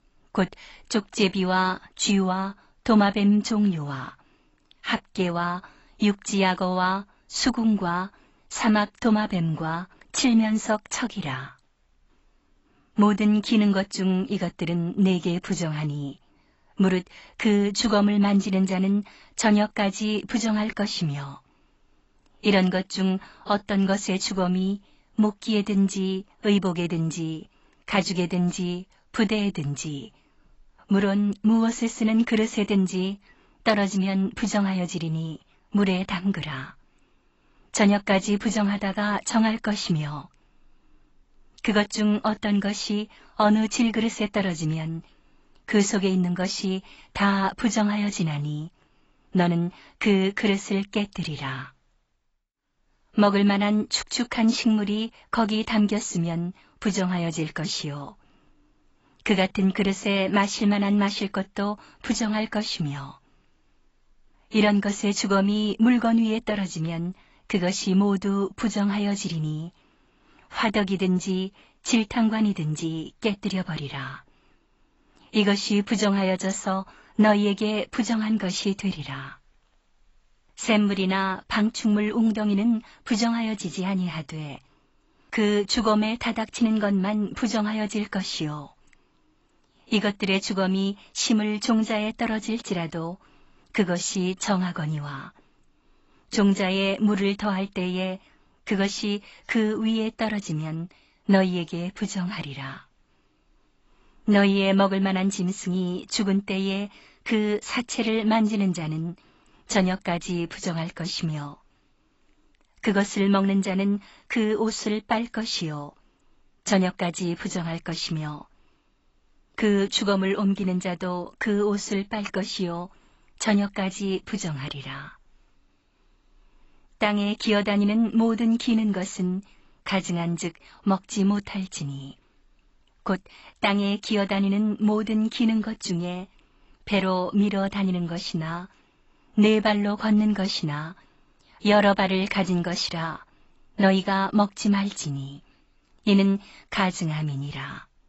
곧 족제비와 쥐와 도마뱀 종류와 합계와 육지야거와 수궁과 사막도마뱀과 칠면석 척이라. 모든 기는 것중 이것들은 네개 부정하니 무릇 그 주검을 만지는 자는 저녁까지 부정할 것이며 이런 것중 어떤 것의 주검이 목기에든지, 의복에든지, 가죽에든지, 부대에든지, 물론 무엇을 쓰는 그릇에든지 떨어지면 부정하여 지리니 물에 담그라. 저녁까지 부정하다가 정할 것이며, 그것 중 어떤 것이 어느 질그릇에 떨어지면 그 속에 있는 것이 다 부정하여 지나니 너는 그 그릇을 깨뜨리라. 먹을 만한 축축한 식물이 거기 담겼으면 부정하여질 것이요 그 같은 그릇에 마실 만한 마실 것도 부정할 것이며 이런 것의 주검이 물건 위에 떨어지면 그것이 모두 부정하여지리니 화덕이든지 질탕관이든지 깨뜨려 버리라 이것이 부정하여져서 너희에게 부정한 것이 되리라. 샘물이나 방충물 웅덩이는 부정하여 지지 아니하되 그죽검에 다닥치는 것만 부정하여 질 것이요. 이것들의 죽검이 심을 종자에 떨어질지라도 그것이 정하거니와 종자에 물을 더할 때에 그것이 그 위에 떨어지면 너희에게 부정하리라. 너희의 먹을만한 짐승이 죽은 때에 그 사체를 만지는 자는 저녁까지 부정할 것이며 그것을 먹는 자는 그 옷을 빨 것이요. 저녁까지 부정할 것이며 그 주검을 옮기는 자도 그 옷을 빨 것이요. 저녁까지 부정하리라. 땅에 기어다니는 모든 기는 것은 가증한 즉 먹지 못할 지니 곧 땅에 기어다니는 모든 기는 것 중에 배로 밀어다니는 것이나 네 발로 걷는 것이나 여러 발을 가진 것이라 너희가 먹지 말지니 이는 가증함이니라.